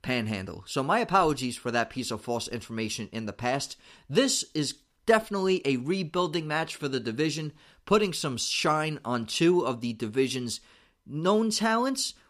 Panhandle. so my apologies for that piece of false information in the past. This is definitely a rebuilding match for the division, putting some shine on two of the division's known talents.